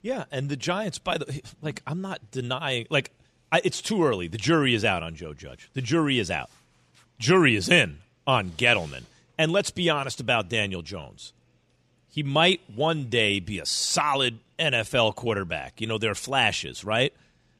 Yeah, and the Giants, by the way, like, I'm not denying, like, I, it's too early. The jury is out on Joe Judge. The jury is out. Jury is in on Gettleman, and let 's be honest about Daniel Jones. He might one day be a solid NFL quarterback. you know there are flashes, right,